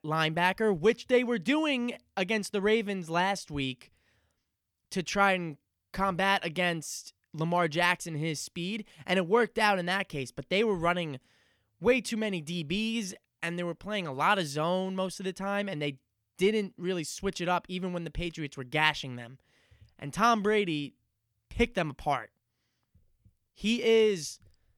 linebacker which they were doing against the ravens last week to try and combat against lamar jackson his speed and it worked out in that case but they were running way too many dbs and they were playing a lot of zone most of the time, and they didn't really switch it up, even when the Patriots were gashing them. And Tom Brady picked them apart. He